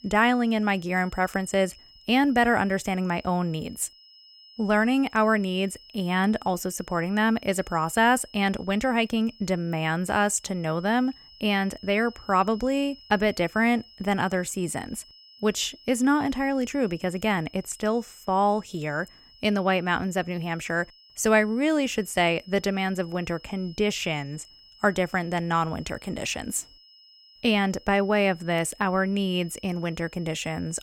dialing in my gear and preferences and better understanding my own needs. Learning our needs and also supporting them is a process and winter hiking demands us to know them. And they are probably a bit different than other seasons, which is not entirely true because, again, it's still fall here in the White Mountains of New Hampshire. So, I really should say the demands of winter conditions are different than non-winter conditions. And by way of this, our needs in winter conditions